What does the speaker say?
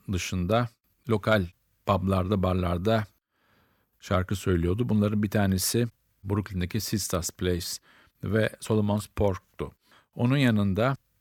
dışında lokal publarda, barlarda şarkı söylüyordu. Bunların bir tanesi Brooklyn'deki Sistas Place ve Solomon's Pork'tu. Onun yanında